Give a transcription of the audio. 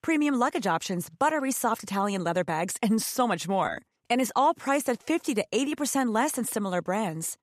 premium luggage options, buttery soft Italian leather bags, and so much more. And is all priced at fifty to eighty percent less than similar brands.